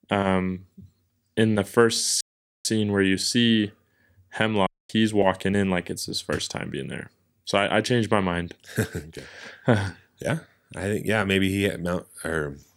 um in the first scene where you see Hemlock, he's walking in like it's his first time being there. So I, I changed my mind. yeah. I think yeah, maybe he had Mount or